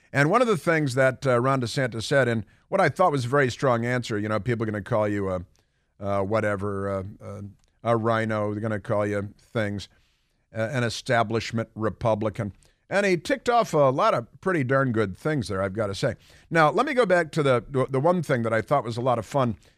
And one of the things that Ron DeSantis said, and what I thought was a very strong answer, you know, people are going to call you a, a whatever. A, a, a rhino—they're gonna call you things—an establishment Republican—and he ticked off a lot of pretty darn good things there. I've got to say. Now let me go back to the the one thing that I thought was a lot of fun